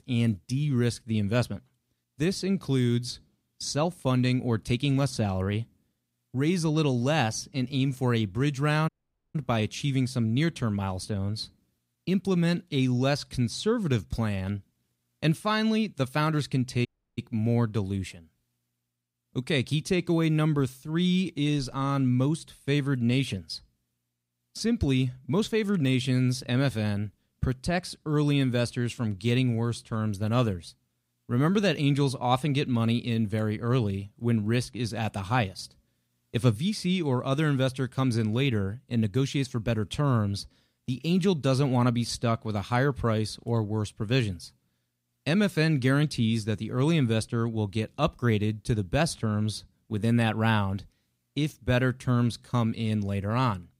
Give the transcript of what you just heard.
and de risk the investment. This includes self funding or taking less salary. Raise a little less and aim for a bridge round by achieving some near term milestones. Implement a less conservative plan. And finally, the founders can take more dilution. Okay, key takeaway number three is on most favored nations. Simply, most favored nations, MFN, protects early investors from getting worse terms than others. Remember that angels often get money in very early when risk is at the highest. If a VC or other investor comes in later and negotiates for better terms, the angel doesn't want to be stuck with a higher price or worse provisions. MFN guarantees that the early investor will get upgraded to the best terms within that round if better terms come in later on.